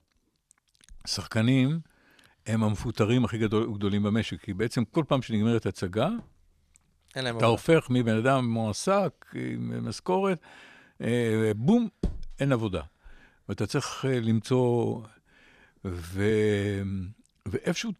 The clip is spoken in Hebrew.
שחקנים הם המפוטרים הכי גדול, גדולים במשק, כי בעצם כל פעם שנגמרת הצגה, אתה את הופך מבן אדם מועסק עם משכורת, בום, אין עבודה. ואתה צריך למצוא, ו... ואיפשהו